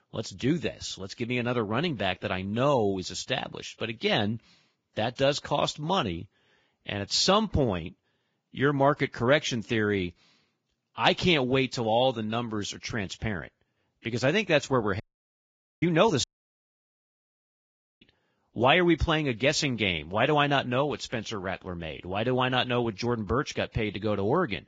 Let's do this. Let's give me another running back that I know is established. But again, that does cost money. And at some point, your market correction theory, I can't wait till all the numbers are transparent because I think that's where we're headed you know, the athlete. Why are we playing a guessing game? Why do I not know what Spencer Rattler made? Why do I not know what Jordan Burch got paid to go to Oregon?